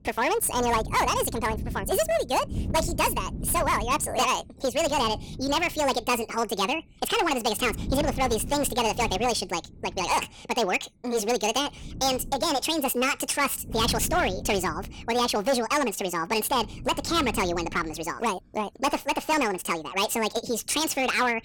performance and you're like oh that is a compelling performance is this movie good like he does that so well you're absolutely yeah, right he's really good at it you never feel like it doesn't hold together it's kind of one of his biggest talents. He's able to throw these things together that feel like they really should like like be like ugh, but they work. Mm-hmm. He's really good at that. And again, it trains us not to trust the actual story to resolve or the actual visual elements to resolve, but instead, let the camera tell you when the problem is resolved. Right. Right. Let the let the film elements tell you that, right? So like it, he's transferred our